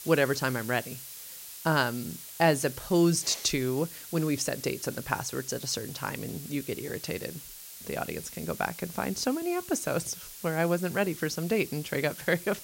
"Whatever time I'm ready." Um, As opposed to when we've set dates and the passwords at a certain time, and you get irritated, the audience can go back and find so many episodes where I wasn't ready for some date and Trey got very